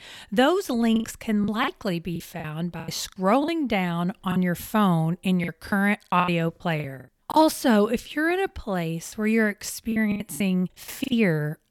those links can likely be found by scrolling down on your phone in your current audio player also if you're in a place where you're experiencing fear